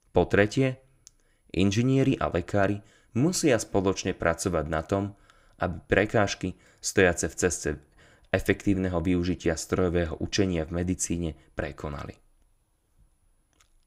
Po tretie, inžinieri a lekári musia spoločne pracovať na tom, aby prekážky stojace v ceste efektívneho využitia strojového učenia v medicíne prekonali.